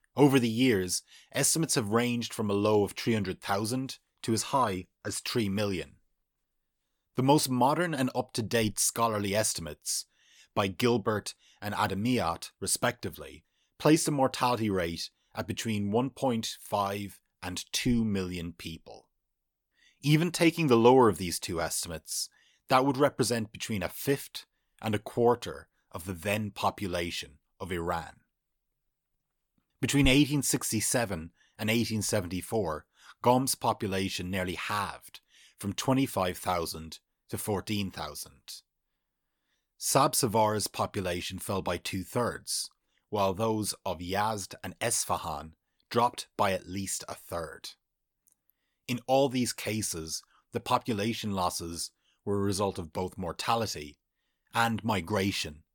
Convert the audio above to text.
Over the years, estimates have ranged from a low of 300,000 to as high as 3 million. The most modern and up-to-date scholarly estimates by Gilbert and adamiat respectively placed the mortality rate at between 1.5 and 2 million people even taking the lower of these two estimates that would represent between a fifth and a quarter of the then population of iran between 1867 and 1874 gom's population nearly halved from 25000 to 14000 Sabzevar's population fell by two thirds, while those of Yazd and Esfahan dropped by at least a third. In all these cases, the population losses were a result of both mortality and migration